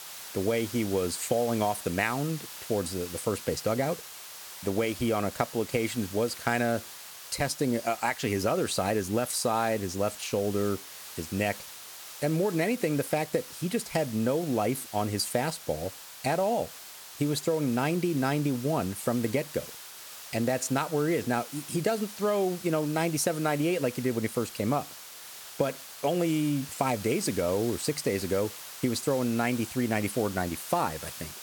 the way he was falling off the mound towards the, the first base dugout, the way he on a couple occasions was kind of testing uh, actually his other side, his left side, his left shoulder, his neck, and more than anything, the fact that he just had no life on his fastball at all. He was throwing 90-91 from the get-go, and that's not where he is. Now, he doesn't throw, you know, 97-98 like he did when he first came up, but only five days ago or six days ago he was throwing 93 94 95 i think